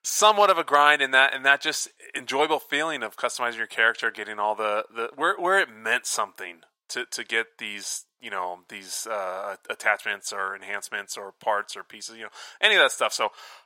Somewhat of a grind in that, and that just enjoyable feeling of customizing your character, getting all the, the where, where it meant something to to get these you know these uh, attachments or enhancements or parts or pieces you know any of that stuff. So